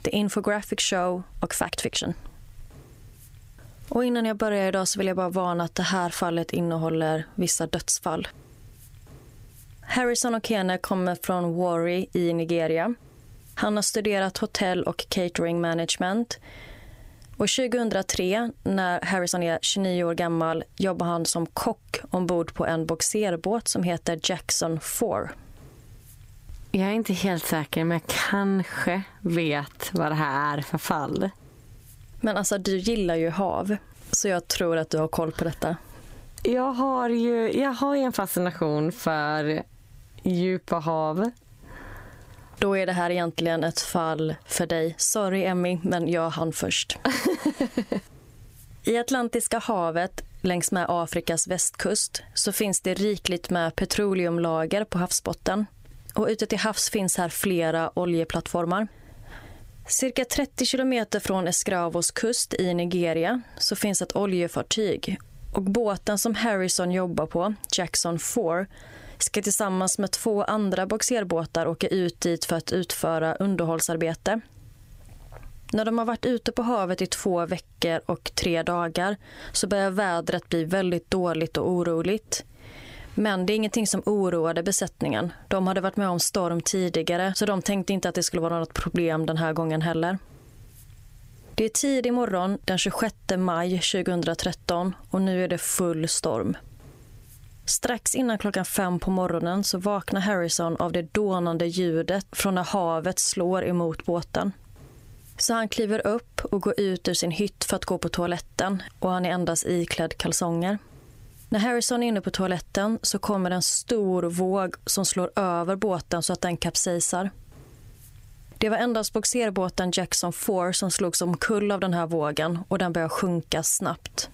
The Infographic Show och Fact Fiction. Och innan jag börjar idag så vill jag bara varna att det här fallet innehåller vissa dödsfall. Harrison och Okene kommer från Warri i Nigeria. Han har studerat hotell och catering management. Och 2003, när Harrison är 29 år gammal, jobbar han som kock ombord på en boxerbåt som heter Jackson 4. Jag är inte helt säker, men jag kanske vet vad det här är för fall. Men alltså du gillar ju hav, så jag tror att du har koll på detta. Jag har ju jag har en fascination för djupa hav. Då är det här egentligen ett fall för dig. Sorry, Emmy, men jag han först. I Atlantiska havet längs med Afrikas västkust så finns det rikligt med petroleumlager på havsbotten. Och Ute till havs finns här flera oljeplattformar. Cirka 30 kilometer från Escravos kust i Nigeria så finns ett oljefartyg. Och båten som Harrison jobbar på, Jackson 4, ska tillsammans med två andra boxerbåtar åka ut dit för att utföra underhållsarbete. När de har varit ute på havet i två veckor och tre dagar så börjar vädret bli väldigt dåligt och oroligt. Men det är ingenting som oroade besättningen. De hade varit med om storm tidigare så de tänkte inte att det skulle vara något problem den här gången heller. Det är tidig morgon den 26 maj 2013 och nu är det full storm. Strax innan klockan fem på morgonen så vaknar Harrison av det dånande ljudet från när havet slår emot båten. Så han kliver upp och går ut ur sin hytt för att gå på toaletten och han är endast iklädd kalsonger. När Harrison är inne på toaletten så kommer en stor våg som slår över båten så att den kapsisar. Det var Endast boxerbåten Jackson 4 som slogs omkull av den här vågen. och Den började sjunka snabbt.